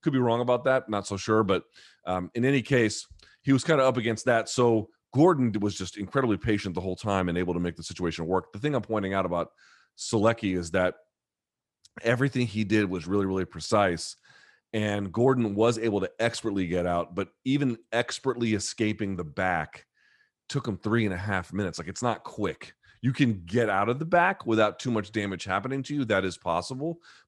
Could be wrong about that. Not so sure. But um, in any case, he was kind of up against that. So Gordon was just incredibly patient the whole time and able to make the situation work. The thing I'm pointing out about Selecki is that. Everything he did was really, really precise, and Gordon was able to expertly get out, but even expertly escaping the back took him three and a half minutes. Like it's not quick. You can get out of the back without too much damage happening to you. That is possible,